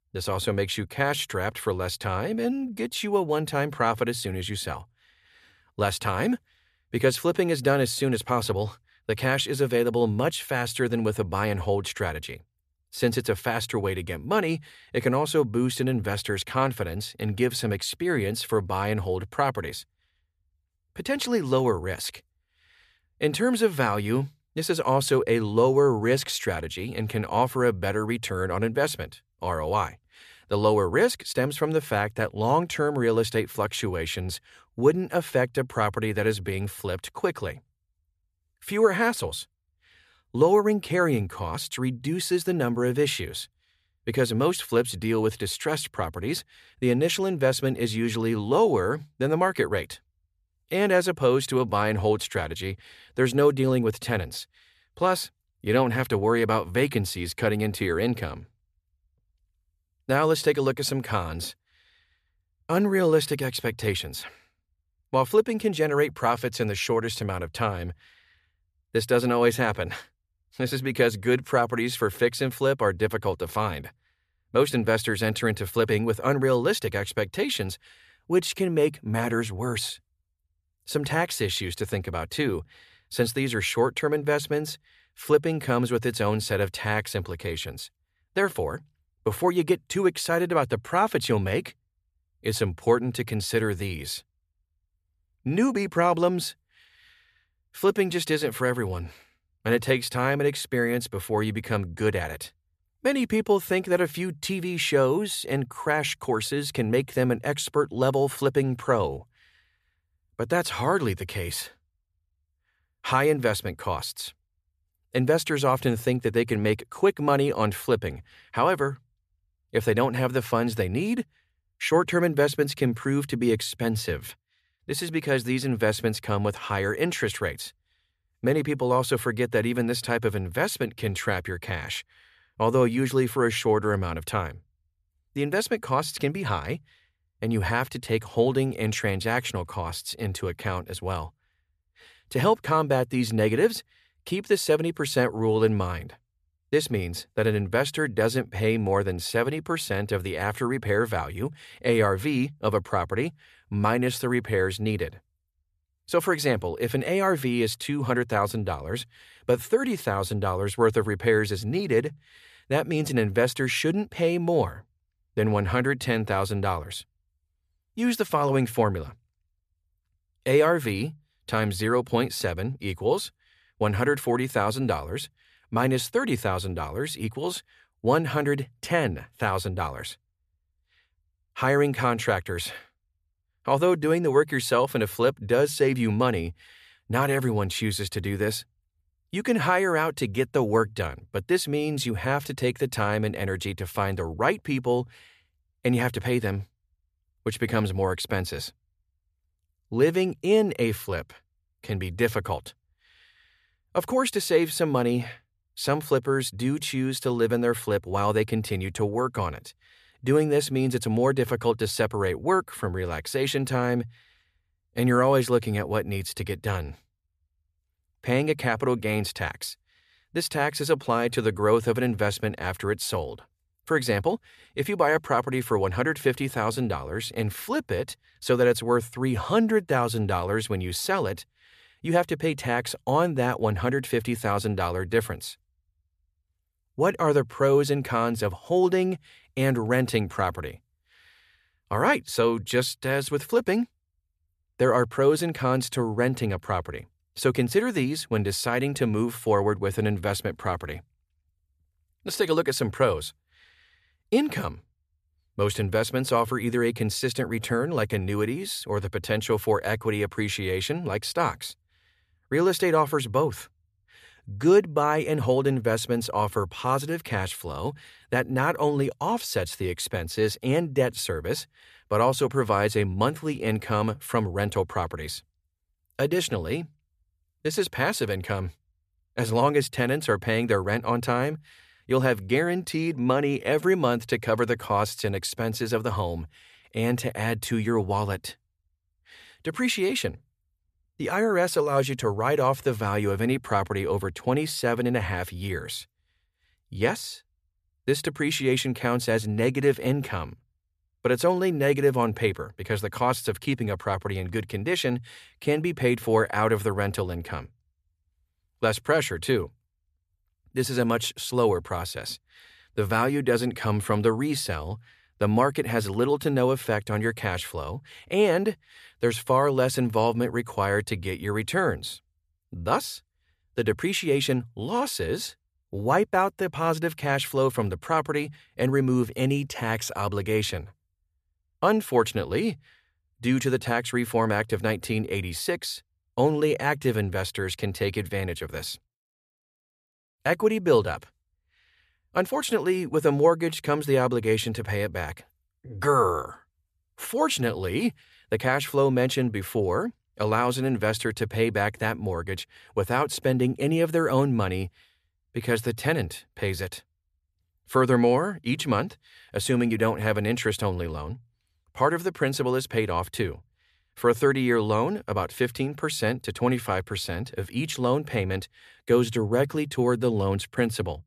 This also makes you cash strapped for less time and gets you a one time profit as soon as you sell. Less time? Because flipping is done as soon as possible, the cash is available much faster than with a buy and hold strategy. Since it's a faster way to get money, it can also boost an investor's confidence and give some experience for buy and hold properties. Potentially lower risk. In terms of value, this is also a lower risk strategy and can offer a better return on investment, ROI. The lower risk stems from the fact that long term real estate fluctuations wouldn't affect a property that is being flipped quickly. Fewer hassles. Lowering carrying costs reduces the number of issues. Because most flips deal with distressed properties, the initial investment is usually lower than the market rate. And as opposed to a buy and hold strategy, there's no dealing with tenants. Plus, you don't have to worry about vacancies cutting into your income. Now, let's take a look at some cons. Unrealistic expectations. While flipping can generate profits in the shortest amount of time, this doesn't always happen. This is because good properties for fix and flip are difficult to find. Most investors enter into flipping with unrealistic expectations, which can make matters worse. Some tax issues to think about, too. Since these are short term investments, flipping comes with its own set of tax implications. Therefore, Before you get too excited about the profits you'll make, it's important to consider these. Newbie problems. Flipping just isn't for everyone, and it takes time and experience before you become good at it. Many people think that a few TV shows and crash courses can make them an expert level flipping pro. But that's hardly the case. High investment costs. Investors often think that they can make quick money on flipping. However, if they don't have the funds they need, short term investments can prove to be expensive. This is because these investments come with higher interest rates. Many people also forget that even this type of investment can trap your cash, although usually for a shorter amount of time. The investment costs can be high, and you have to take holding and transactional costs into account as well. To help combat these negatives, keep the 70% rule in mind. This means that an investor doesn't pay more than 70% of the after repair value, ARV, of a property minus the repairs needed. So, for example, if an ARV is $200,000, but $30,000 worth of repairs is needed, that means an investor shouldn't pay more than $110,000. Use the following formula ARV times 0.7 equals $140,000. Minus thirty thousand dollars equals one hundred ten thousand dollars. Hiring contractors, although doing the work yourself in a flip does save you money, not everyone chooses to do this. You can hire out to get the work done, but this means you have to take the time and energy to find the right people, and you have to pay them, which becomes more expenses. Living in a flip can be difficult. Of course, to save some money. Some flippers do choose to live in their flip while they continue to work on it. Doing this means it's more difficult to separate work from relaxation time, and you're always looking at what needs to get done. Paying a capital gains tax. This tax is applied to the growth of an investment after it's sold. For example, if you buy a property for $150,000 and flip it so that it's worth $300,000 when you sell it, you have to pay tax on that $150,000 difference. What are the pros and cons of holding and renting property? All right, so just as with flipping, there are pros and cons to renting a property. So consider these when deciding to move forward with an investment property. Let's take a look at some pros Income. Most investments offer either a consistent return like annuities or the potential for equity appreciation like stocks. Real estate offers both. Good buy and hold investments offer positive cash flow that not only offsets the expenses and debt service, but also provides a monthly income from rental properties. Additionally, this is passive income. As long as tenants are paying their rent on time, you'll have guaranteed money every month to cover the costs and expenses of the home and to add to your wallet. Depreciation. The IRS allows you to write off the value of any property over 27 and a half years. Yes, this depreciation counts as negative income, but it's only negative on paper because the costs of keeping a property in good condition can be paid for out of the rental income. Less pressure, too. This is a much slower process. The value doesn't come from the resell. The market has little to no effect on your cash flow, and there's far less involvement required to get your returns. Thus, the depreciation losses wipe out the positive cash flow from the property and remove any tax obligation. Unfortunately, due to the Tax Reform Act of 1986, only active investors can take advantage of this. Equity Buildup Unfortunately, with a mortgage comes the obligation to pay it back. Grr. Fortunately, the cash flow mentioned before allows an investor to pay back that mortgage without spending any of their own money, because the tenant pays it. Furthermore, each month, assuming you don't have an interest-only loan, part of the principal is paid off too. For a thirty-year loan, about fifteen percent to twenty-five percent of each loan payment goes directly toward the loan's principal